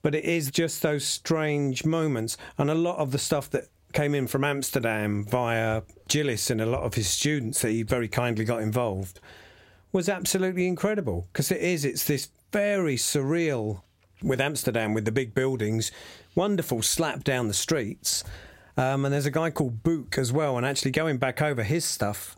But it is just those strange moments. And a lot of the stuff that Came in from Amsterdam via uh, Gillis and a lot of his students that he very kindly got involved was absolutely incredible because it is, it's this very surreal with Amsterdam, with the big buildings, wonderful slap down the streets. Um, and there's a guy called Book as well. And actually, going back over his stuff